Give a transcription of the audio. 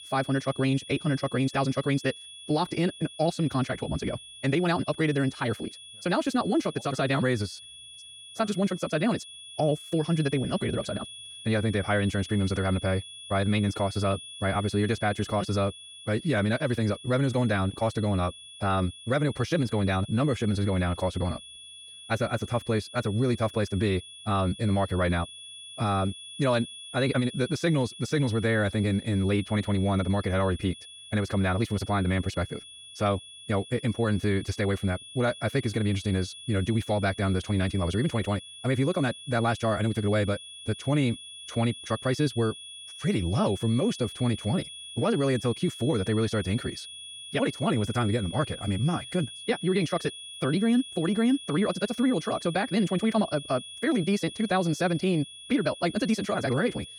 500 truck range, 800 truck range, 1000 truck range that locked in an awesome contract 12 months ago. And they went out and upgraded their entire fleet. Yeah. So now it's just not one truck that's all upside truck down. Raises. It's um, not just one truck that's upside down. It's all 400 that they went and upgraded. They're okay. upside down. And yeah, I think they have higher insurance premiums that they're having to pay, right? The maintenance cost is up, right? Obviously, your dispatcher's cost mm-hmm. is up. Right. Yeah. I mean, everything's up. Revenue is going down. Costs are going up. Um, revenue per shipment's going down. Number of shipments is going down. and Costs are going up. That's a that's a tough place. That's a really tough place to be um, in the market right now. Um, you know, and I think I mean the the signals the signals were there. I think in in late 2021 that the market had already peaked and it was coming down at least from a supply and demand perspective. So. You know, it's important to to stay away from that. What I, I think is gonna be interesting is, you know, do we fall back down to those twenty nineteen levels or even twenty twenty. I mean, if you look on that that last chart, I know we took it away, but the twenty twenty truck prices were pretty low for most of twenty twenty. It wasn't really until Q four that they really started to increase. So yeah. Twenty twenty was the time to get in the market. I mean, my goodness. Yeah, you were getting trucks at thirty grand. Forty grand, three year—that's a three-year-old truck. So back then in twenty twenty, you're talking about a, a fairly decent 2017 Peterbilt. Like that's a decent truck, right? Twenty